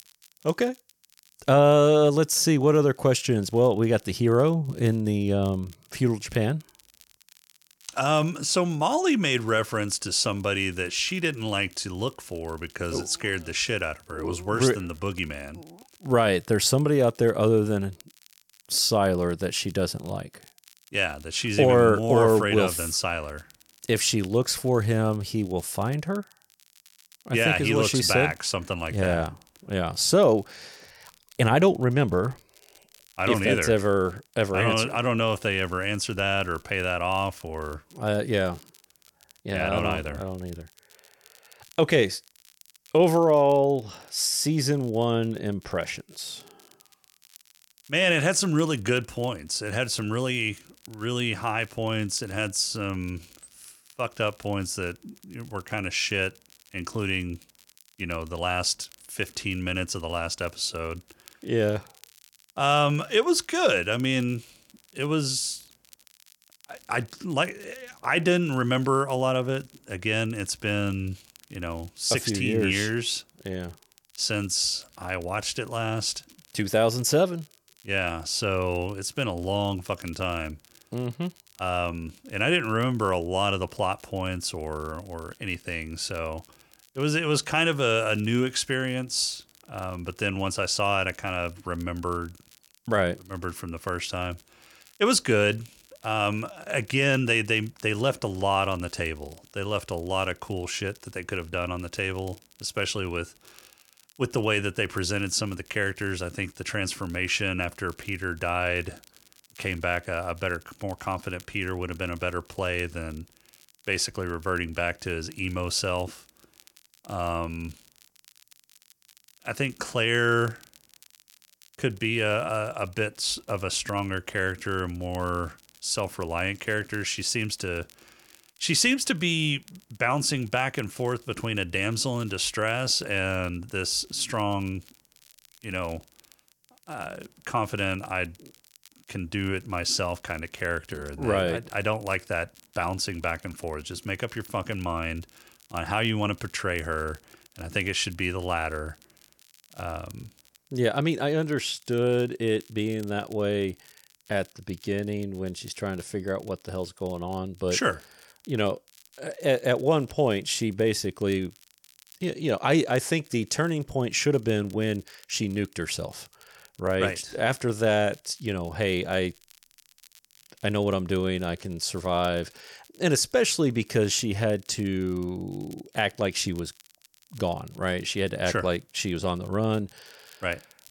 Okay. Uh, let's see what other questions. Well, we got the hero in the um, feudal Japan. Um. So Molly made reference to somebody that she didn't like to look for because oh. it scared the shit out of her. It was worse R- than the boogeyman. Right. There's somebody out there other than Siler that she doesn't like. Yeah, that she's even or, more or afraid or of than f- Siler. If she looks for him, he will find her. I yeah, think is he what looks she said. back, something like yeah, that. Yeah, yeah. So, and I don't remember. I don't if either. Nate's ever ever. I don't, answered. I don't know if they ever answer that or pay that off or. Uh, yeah, yeah. yeah I, don't I don't either. I don't either. Okay. Overall, season one impressions. Man, it had some really good points. It had some really really high points. It had some fucked up points that were kind of shit including you know the last 15 minutes of the last episode yeah um it was good i mean it was i, I like i didn't remember a lot of it again it's been you know 16 years. years yeah since i watched it last 2007 yeah so it's been a long fucking time mm-hmm um, and I didn't remember a lot of the plot points or, or anything. So it was it was kind of a, a new experience. Um, but then once I saw it, I kind of remembered, right, remembered from the first time. It was good. Um, again, they, they, they left a lot on the table. They left a lot of cool shit that they could have done on the table, especially with with the way that they presented some of the characters. I think the transformation after Peter died. Came back a, a better, more confident Peter would have been a better play than basically reverting back to his emo self. Um, I think Claire could be a, a a bit of a stronger character, a more self reliant character. She seems to she seems to be bouncing back and forth between a damsel in distress and this strong, you know, uh, confident. I. Can do it myself, kind of character. Right. I, I don't like that bouncing back and forth. Just make up your fucking mind on how you want to portray her, and I think it should be the latter. Um. Yeah. I mean, I understood it being that way at the beginning when she's trying to figure out what the hell's going on. But sure. You know, at, at one point she basically, you know, I, I think the turning point should have been when she nuked herself. Right. right after that you know hey i i know what i'm doing i can survive and especially because she had to act like she was gone right she had to act sure. like she was on the run right